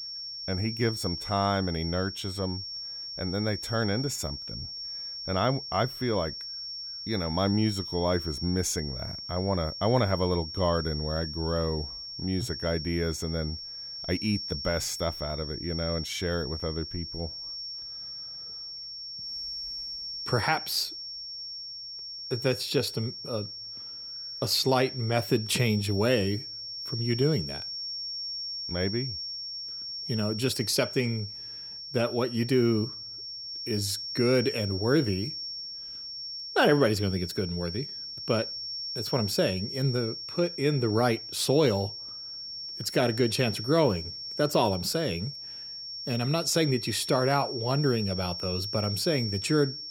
and he gives them time and he nurtures them and then they turn into something and i i feel like you know my musical life is missing that i want to i want to have a little garden where i grow music ideas and then i eat the best stuff out of it you know and share it with other people perhaps that's just a, a, a slight method change away from you doing that maybe you know just accepting that what you do is good and worthy not everybody's gonna think it's good and worthy, but that's what I'm saying in the put in the right soil, it's got a good chance of growing. That's all I'm saying. and I'm not saying that you start out wondering about those, but I'm saying that you're